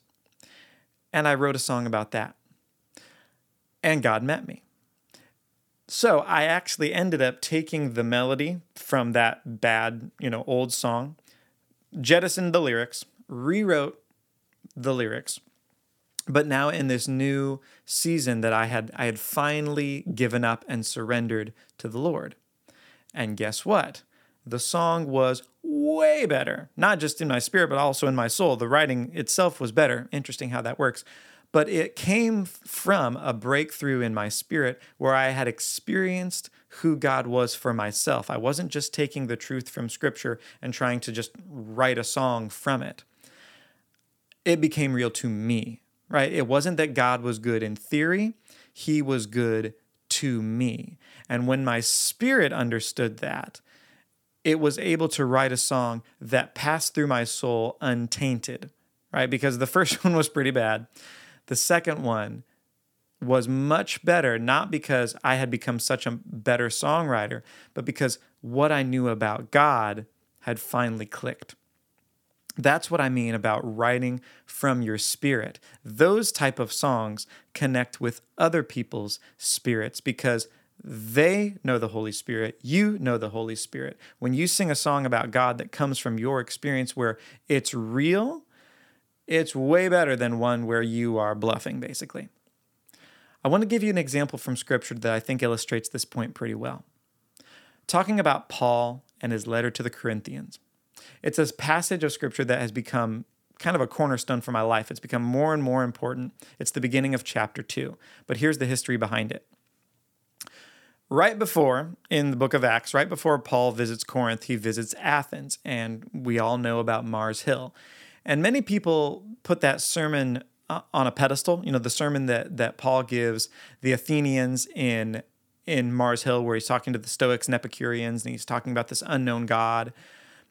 And I wrote a song about that, and God met me. So I actually ended up taking the melody from that bad, you know, old song, jettisoned the lyrics, rewrote the lyrics, but now in this new season that I had I had finally given up and surrendered to the Lord. And guess what? The song was way better, not just in my spirit, but also in my soul. The writing itself was better. Interesting how that works. But it came from a breakthrough in my spirit where I had experienced who God was for myself. I wasn't just taking the truth from scripture and trying to just write a song from it. It became real to me, right? It wasn't that God was good in theory, He was good to me. And when my spirit understood that, it was able to write a song that passed through my soul untainted, right? Because the first one was pretty bad. The second one was much better not because I had become such a better songwriter but because what I knew about God had finally clicked. That's what I mean about writing from your spirit. Those type of songs connect with other people's spirits because they know the Holy Spirit, you know the Holy Spirit. When you sing a song about God that comes from your experience where it's real, it's way better than one where you are bluffing basically i want to give you an example from scripture that i think illustrates this point pretty well talking about paul and his letter to the corinthians it's this passage of scripture that has become kind of a cornerstone for my life it's become more and more important it's the beginning of chapter 2 but here's the history behind it right before in the book of acts right before paul visits corinth he visits athens and we all know about mars hill and many people put that sermon on a pedestal, you know, the sermon that, that Paul gives the Athenians in, in Mars Hill, where he's talking to the Stoics and Epicureans and he's talking about this unknown God.